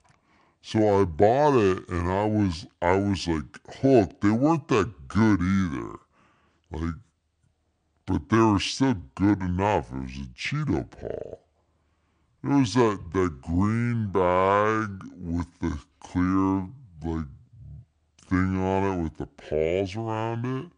So I bought it, and I was I was like hooked. They weren't that good either, like, but they were still good enough. It was a Cheeto paw. It was that that green bag with the clear like thing on it with the paws around it.